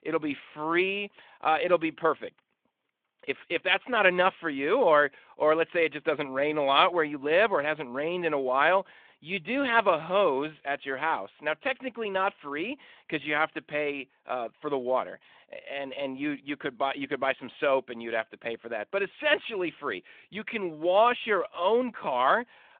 it'll be free uh, it'll be perfect if If that's not enough for you or or let's say it just doesn't rain a lot where you live or it hasn't rained in a while, you do have a hose at your house. Now, technically not free because you have to pay uh, for the water. and and you, you could buy you could buy some soap and you'd have to pay for that. But essentially free, you can wash your own car.